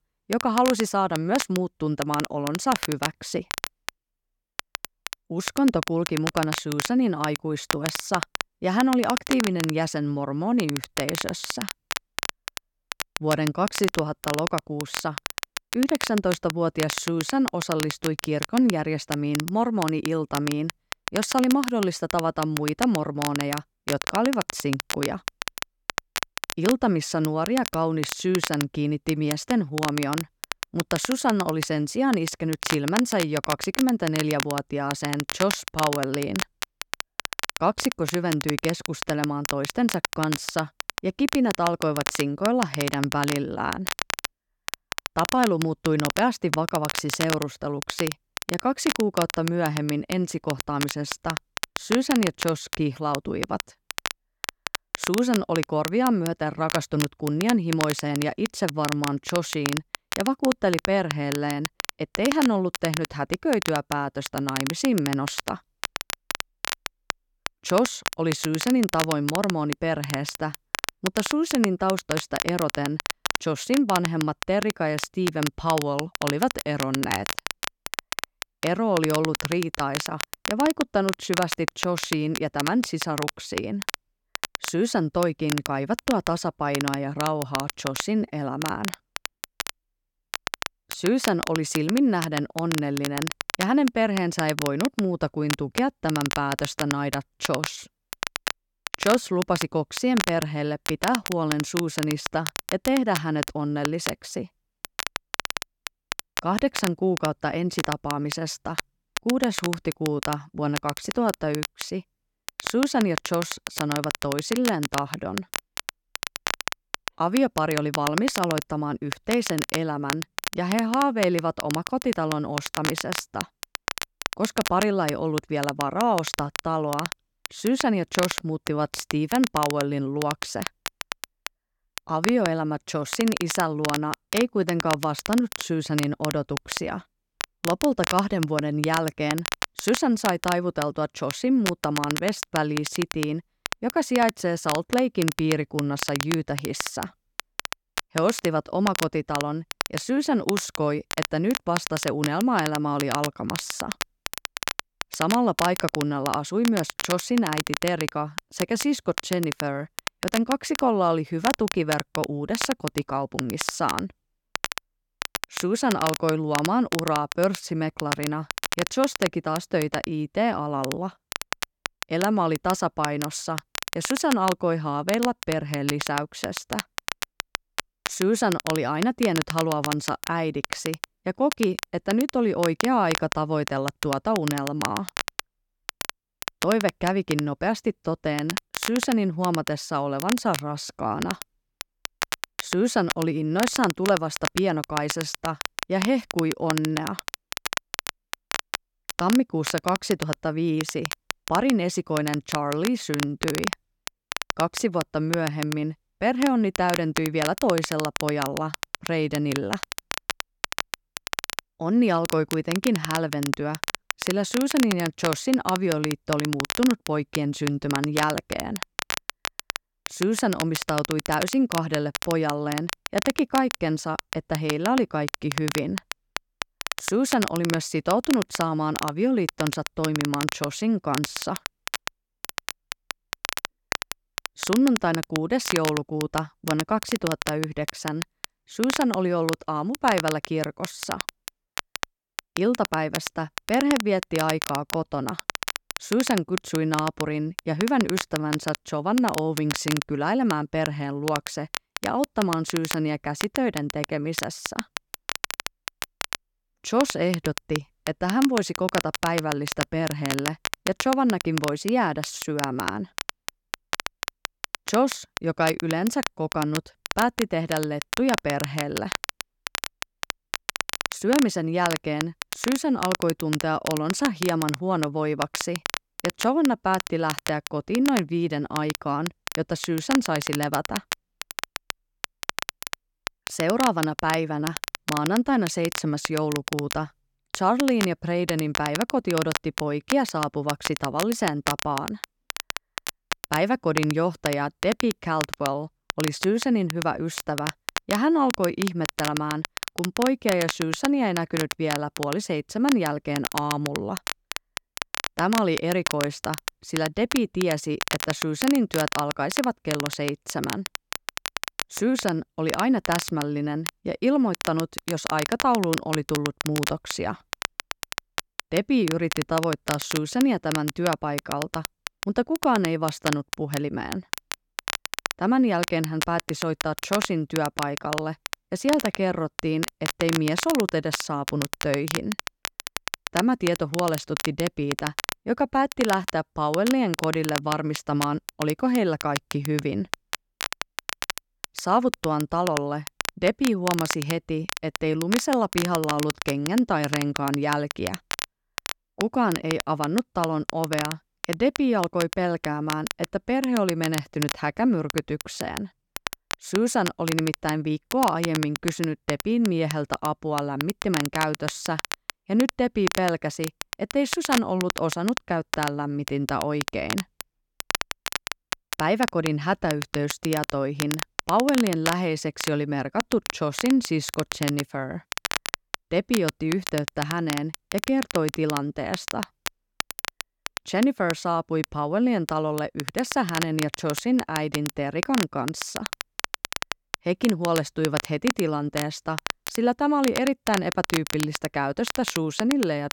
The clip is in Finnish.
joka halusi saada myös muut tuntemaan olonsa hyväksi. Uskonto kulki mukana Susanin aikuistuessa ja hän oli aktiivinen jäsen mormoniyhteisössä. Vuoden 2000 lokakuussa 19-vuotias Syysän osallistui kirkon järjestämiin mormoni-iltamiin, jossa oli mahdollista tavata muita mormooneja, jotka olivat sinkkuja. Iltamissa nuoria kaunis Susan kiinnitti miesten huomion mutta Susan oli sen sijaan iskenyt silmänsä jo 24-vuotiaaseen Josh Powelliin. Kaksikko syventyi keskustelemaan toistensa kanssa, ja kipinät alkoivat sinkoilla heidän välillään. Tapailu muuttui nopeasti vakavaksi seurusteluksi, ja kaksi kuukautta myöhemmin ensikohtaamisesta Susan ja Josh kihlautuivat. Susan oli korviaan myöten rakastunut kunnianhimoiseen ja itsevarmaan Joshiin, ja vakuutteli perheelleen, ettei hän ollut tehnyt hätiköityä päätöstä naimisiin menosta. Jos oli Susanin tavoin mormooni perheestä, mutta Susanin taustoista eroten Jossin vanhemmat Terika ja Stephen Powell olivat eronneet. Ero oli ollut riitaisa ja vaikuttanut syvästi Joshiin ja tämän sisaruksiin. Susan toikin kaivattua tasapainoa ja rauhaa Joshin elämään. Susan oli silmin nähden onnellinen ja hänen perheensä ei voinut muuta kuin tukea tämän päätöstä naida Jos Jos lupasi koksien perheelle pitää huolen Susanista ja tehdä hänet onnelliseksi. Kahdeksan kuukautta tapaamisesta, 6. huhtikuuta vuonna 2001, Susan ja Jos sanoivat toisilleen tahdon. Aviopari oli valmis aloittamaan yhteisen elämän ja he haaveilivat oma kotitalon ostamisesta. Koska parilla ei ollut vielä varaa ostaa taloa, Susan ja Josh muuttivat Steven Powellin luokse. Avioelämä Joshin isän luona ei kuitenkaan vastannut Susanin odotuksia. Lopulta kahden vuoden jälkeen Susan sai taivuteltua Joshin muuttamaan West Valley Cityin, joka sijaitsee Salt Lakein piirikunnassa Jyytähissä. He ostivat omakotitalon ja Susan uskoi, että nyt vasta se unelmaelämä oli alkamassa. Samalla paikkakunnalla asui myös Jossin äiti Terika sekä sisko Jennifer, joten kaksikolla oli hyvä tukiverkko uudessa kotikaupungissaan. Susan alkoi luomaan uraa pörssimeklarina ja Jos teki taas töitä IT-alalla. Elämä oli tasapainossa ja Susan alkoi haaveilla perheen lisäyksestä. Susan oli aina tiennyt haluavansa äidiksi ja koki, että nyt oli oikea aika tavoitella tuota unelmaa. Toive kävikin nopeasti toteen Susanin huomatessa olevansa raskaana. Susan oli innoissaan tulevasta pienokaisesta ja hehkui onnea. Tammikuussa 2005 parin esikoinen Charlie syntyi. Kaksi vuotta myöhemmin perheonni täydentyi vielä toisella pojalla, Reidenillä. Onni alkoi kuitenkin hälventyä, sillä Susanin ja Joshin avioliitto oli muuttunut poikien syntymän jälkeen. Susan omistautui täysin kahdelle pojalleen ja teki kaikkensa, että heillä oli kaikki hyvin. Susan oli myös sitoutunut saamaan avioliittonsa toimimaan Joshin kanssa. Sunnuntaina 6. joulukuuta vuonna 2009 Susan oli ollut aamupäivällä kirkossa. Iltapäivästä perhe vietti aikaa kotona. Susan kutsui naapurin ja hyvän ystävänsä Giovanna Owingsin kyläilemään perheen luokse ja auttamaan Susania käsitöiden tekemisessä. Chos ehdotti, että hän voisi kokata päivällistä perheelle ja Giovannakin voisi jäädä syömään. Josh, joka ei yleensä kokannut, päätti tehdä lettuja perheelle. Syömisen jälkeen Susan alkoi tuntea olonsa hieman huonovoivaksi, ja Joanna päätti lähteä kotiin noin viiden aikaan, jotta Susan saisi levätä. Seuraavana päivänä, maanantaina 7. joulukuuta, Charlene ja Preidenin päiväkoti odotti poikia saapuvaksi tavalliseen tapaan. Päiväkodin johtaja Debbie Caldwell oli Susanin hyvä ystävä ja hän alkoi ihmettelemään, kun poikia ja Susania ei näkynyt vielä puoli seitsemän jälkeen aamulla. Tämä oli erikoista, sillä Debbie tiesi, että Susanin työt alkaisivat kello seitsemän. Susan oli aina täsmällinen ja ilmoittanut, jos aikatauluun oli tullut muutoksia. Debbie yritti tavoittaa Susania tämän työpaikalta, mutta kukaan ei vastannut puhelimeen. Tämän jälkeen hän päätti soittaa Josin työpaikalle ja sieltä kerrottiin, ettei mies ollut edes saapunut töihin. Tämä tieto huolestutti Depiitä, joka päätti lähteä Powellien kodille varmistamaan, oliko heillä kaikki hyvin. Saavuttuaan talolle, Depi huomasi heti, ettei lumisella pihalla ollut kengen tai renkaan jälkiä. Kukaan ei avannut talon ovea ja Depi alkoi pelkäämään, että perhe oli menehtynyt häkämyrkytykseen. Susan oli nimittäin viikkoa aiemmin kysynyt Depin mieheltä apua lämmittimen käytössä, ja nyt Depi pelkäsi, ettei Susan ollut osannut käyttää lämmitintä oikein. Päiväkodin hätäyhteystietoihin Powellien läheiseksi oli merkattu Josin sisko Jennifer. Depi otti yhteyttä häneen ja kertoi tilanteesta. Jennifer saapui Powellien talolle yhdessä hänen ja Josin äidin Terikan kanssa. Hekin huolestuivat heti tilanteesta, sillä tämä oli erittäin epätyypillistä käytöstä Susanille ja